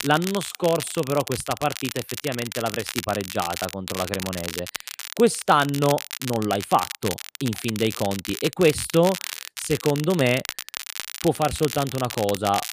l'anno scorso, però, questa partita effettivamente l'avresti pareggiata contro la Cremonese, quest'anno non l'hai fatto, in fin dei conti. E questo secondo me può far soltanto una cosa,